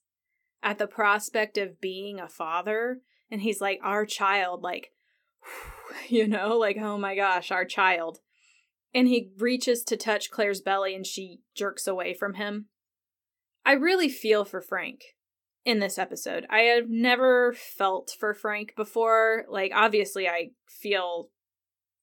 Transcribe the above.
at the prospect of being a father and he's like our child like you know like oh my gosh our child and he reaches to touch claire's belly and she jerks away from him. i really feel for frank in this episode i have never felt for frank before like obviously i feel